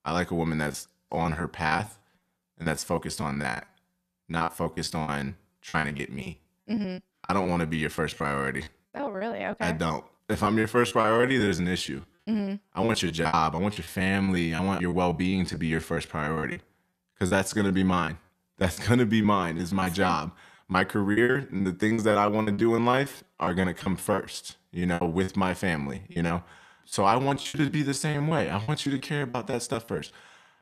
i like a woman that's on her path and that's focused on that not focused on trying to get me mm-hmm. i don't want to be your first priority oh really okay i don't if i'm your first priority there's an issue mm-hmm. i want your job i want your family i want your well-being to be your first priority because that's going to be mine that's going to be mine is my job my career and the things that I want to do in life are going to come first, you know, with my family, you know. So I want you to be the same way. I want you to care about that stuff first.